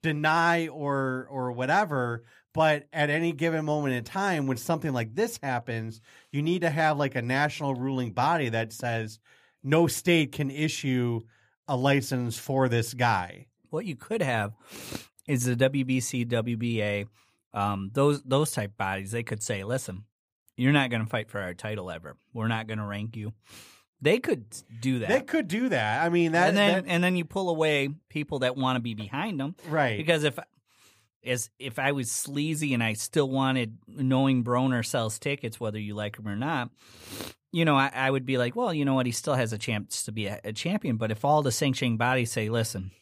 deny or or whatever but at any given moment in time when something like this happens you need to have like a national ruling body that says no state can issue a license for this guy what you could have is the wbc wba um, those those type bodies they could say listen you're not going to fight for our title ever we're not going to rank you They could do that. They could do that. I mean, and then and then you pull away people that want to be behind them, right? Because if as if I was sleazy and I still wanted knowing Broner sells tickets, whether you like him or not, you know, I I would be like, well, you know what? He still has a chance to be a a champion. But if all the sanction bodies say, listen,